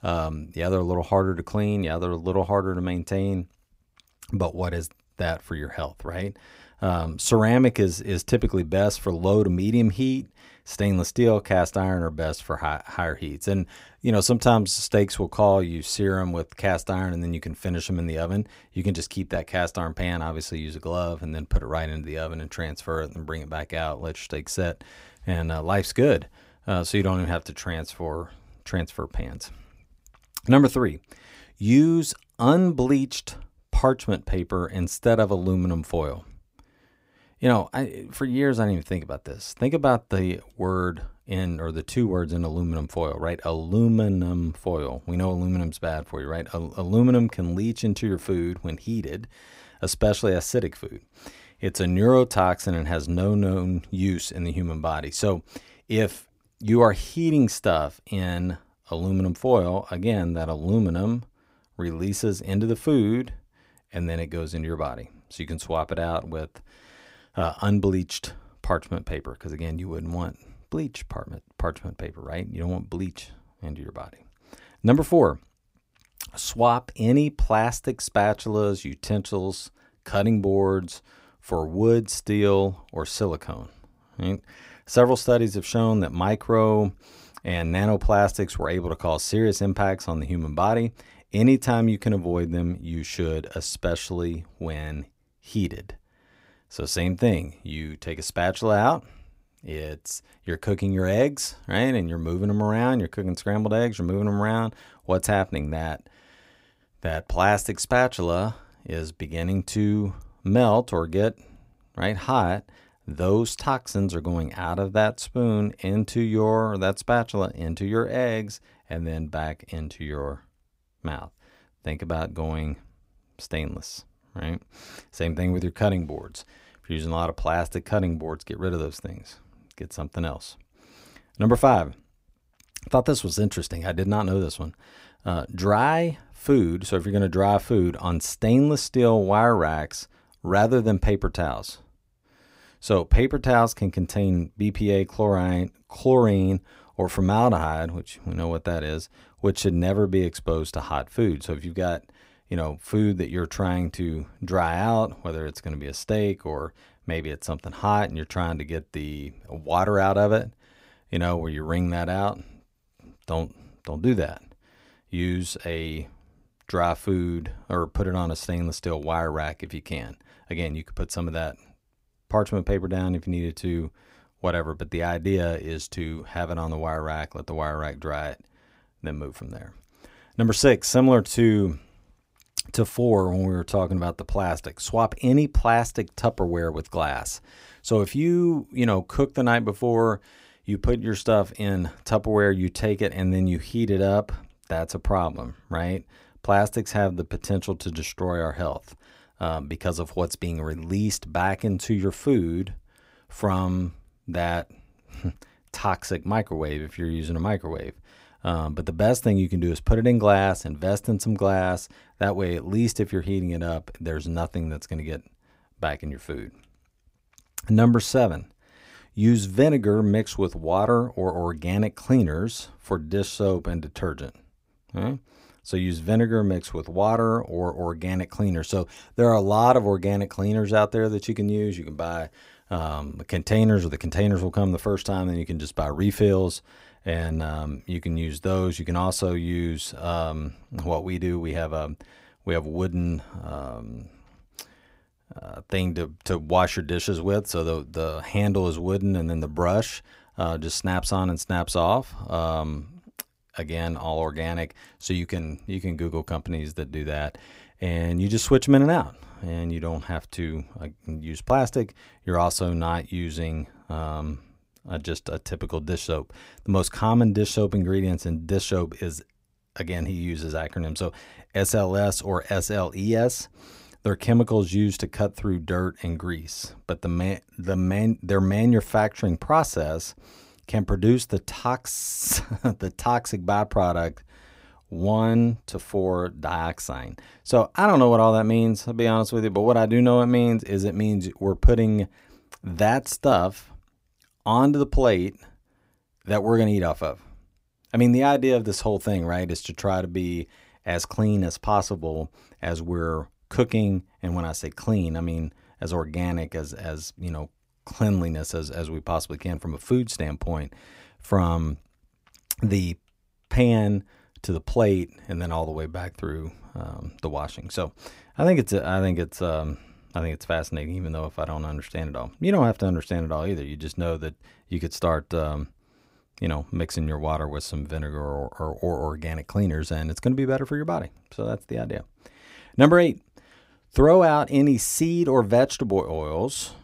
yeah, they're a little harder to clean. Yeah, they're a little harder to maintain. But what is that for your health, right? Um, ceramic is is typically best for low to medium heat stainless steel cast iron are best for high, higher heats and you know sometimes steaks will call you sear them with cast iron and then you can finish them in the oven you can just keep that cast iron pan obviously use a glove and then put it right into the oven and transfer it and bring it back out let your steak set and uh, life's good uh, so you don't even have to transfer transfer pans number three use unbleached parchment paper instead of aluminum foil you know, I, for years I didn't even think about this. Think about the word in, or the two words in aluminum foil, right? Aluminum foil. We know aluminum is bad for you, right? Al- aluminum can leach into your food when heated, especially acidic food. It's a neurotoxin and has no known use in the human body. So if you are heating stuff in aluminum foil, again, that aluminum releases into the food and then it goes into your body. So you can swap it out with. Uh, unbleached parchment paper, because again, you wouldn't want bleach parchment paper, right? You don't want bleach into your body. Number four, swap any plastic spatulas, utensils, cutting boards for wood, steel, or silicone. Right? Several studies have shown that micro and nanoplastics were able to cause serious impacts on the human body. Anytime you can avoid them, you should, especially when heated. So same thing. You take a spatula out. It's you're cooking your eggs, right? And you're moving them around, you're cooking scrambled eggs, you're moving them around. What's happening that that plastic spatula is beginning to melt or get right hot. Those toxins are going out of that spoon into your that spatula into your eggs and then back into your mouth. Think about going stainless right same thing with your cutting boards if you're using a lot of plastic cutting boards get rid of those things get something else number five i thought this was interesting I did not know this one uh, dry food so if you're going to dry food on stainless steel wire racks rather than paper towels so paper towels can contain bpa chlorine chlorine or formaldehyde which we know what that is which should never be exposed to hot food so if you've got you know food that you're trying to dry out whether it's going to be a steak or maybe it's something hot and you're trying to get the water out of it you know where you wring that out don't don't do that use a dry food or put it on a stainless steel wire rack if you can again you could put some of that parchment paper down if you needed to whatever but the idea is to have it on the wire rack let the wire rack dry it and then move from there number six similar to to four when we were talking about the plastic swap any plastic tupperware with glass so if you you know cook the night before you put your stuff in tupperware you take it and then you heat it up that's a problem right plastics have the potential to destroy our health uh, because of what's being released back into your food from that toxic microwave if you're using a microwave um, but the best thing you can do is put it in glass invest in some glass that way at least if you're heating it up there's nothing that's going to get back in your food number seven use vinegar mixed with water or organic cleaners for dish soap and detergent mm-hmm. so use vinegar mixed with water or organic cleaner so there are a lot of organic cleaners out there that you can use you can buy the um, containers or the containers will come the first time, and you can just buy refills, and um, you can use those. You can also use um, what we do. We have a we have a wooden um, uh, thing to, to wash your dishes with. So the the handle is wooden, and then the brush uh, just snaps on and snaps off. Um, again all organic so you can you can google companies that do that and you just switch them in and out and you don't have to uh, use plastic you're also not using um, a, just a typical dish soap the most common dish soap ingredients in dish soap is again he uses acronyms so s-l-s or s-l-e-s they're chemicals used to cut through dirt and grease but the man, the man their manufacturing process can produce the tox the toxic byproduct one to four dioxine. So I don't know what all that means, to be honest with you, but what I do know it means is it means we're putting that stuff onto the plate that we're gonna eat off of. I mean the idea of this whole thing, right, is to try to be as clean as possible as we're cooking. And when I say clean, I mean as organic as as you know cleanliness as, as we possibly can from a food standpoint from the pan to the plate and then all the way back through um, the washing so I think, it's, I, think it's, um, I think it's fascinating even though if i don't understand it all you don't have to understand it all either you just know that you could start um, you know mixing your water with some vinegar or, or, or organic cleaners and it's going to be better for your body so that's the idea number eight throw out any seed or vegetable oils